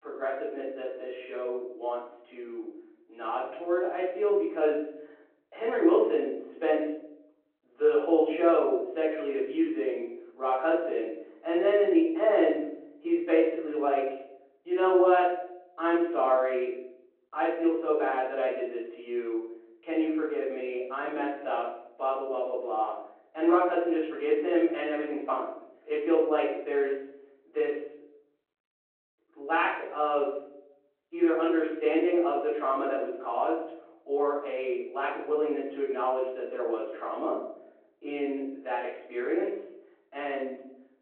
progressiveness that this show wants to nod toward i feel because henry wilson spent the whole show sexually abusing Rock Hudson. And then in the end, he's basically like, you know what? I'm sorry. I feel so bad that I did this to you. Can you forgive me? I messed up, blah, blah, blah, blah, blah. And Rock Hudson just forgives him and everything's fine. It feels like there's this lack of either understanding of the trauma that was caused or a lack of willingness to acknowledge that there was trauma. In that experience. And